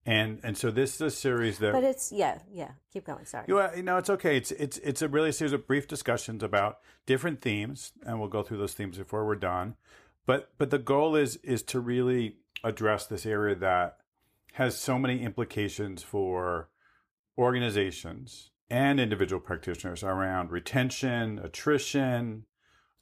And and so this is a series that, but it's yeah yeah keep going sorry. Well you know it's okay it's it's it's a really series of brief discussions about different themes and we'll go through those themes before we're done, but but the goal is is to really address this area that has so many implications for organizations and individual practitioners around retention attrition,